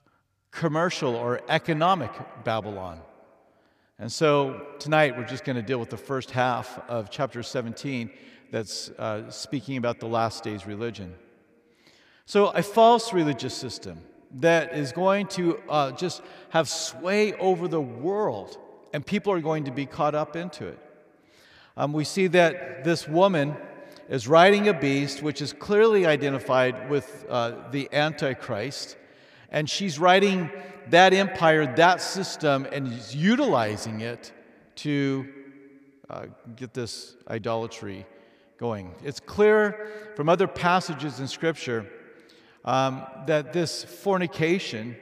commercial or economic Babylon. And so tonight we're just going to deal with the first half of chapter 17 that's uh, speaking about the last days' religion. So, a false religious system that is going to uh, just have sway over the world, and people are going to be caught up into it. Um, we see that this woman is riding a beast which is clearly identified with uh, the Antichrist. And she's writing that empire, that system, and she's utilizing it to uh, get this idolatry going. It's clear from other passages in Scripture um, that this fornication